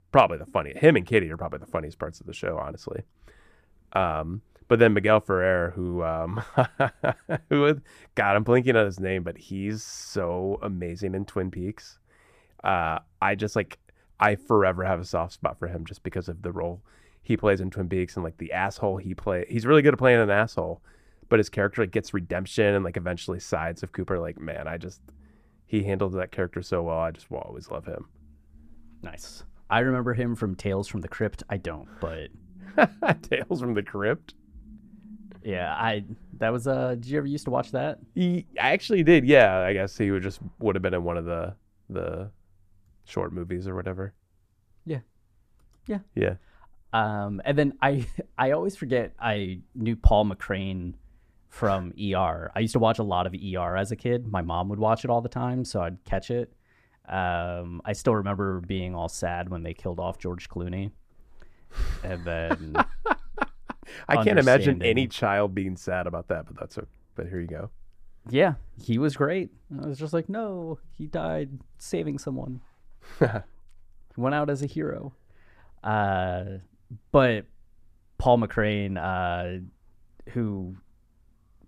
probably the funniest him and Kitty are probably the funniest parts of the show, honestly. Um but then Miguel Ferrer, who, um, who, God, I'm blinking on his name, but he's so amazing in Twin Peaks. Uh, I just, like, I forever have a soft spot for him just because of the role he plays in Twin Peaks and, like, the asshole he play. He's really good at playing an asshole, but his character, like, gets redemption and, like, eventually sides of Cooper. Like, man, I just, he handled that character so well. I just will always love him. Nice. I remember him from Tales from the Crypt. I don't, but... Tales from the Crypt? Yeah, I that was uh. Did you ever used to watch that? I actually did. Yeah, I guess he would just would have been in one of the the short movies or whatever. Yeah, yeah, yeah. Um, and then I I always forget I knew Paul McCrane from ER. I used to watch a lot of ER as a kid. My mom would watch it all the time, so I'd catch it. Um, I still remember being all sad when they killed off George Clooney, and then. i can't imagine any child being sad about that but that's a but here you go yeah he was great i was just like no he died saving someone He went out as a hero uh, but paul mccrane uh, who